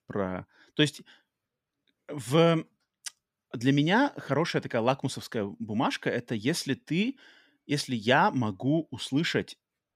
про То есть в... для меня хорошая такая лакмусовская бумажка это если ты, если я могу услышать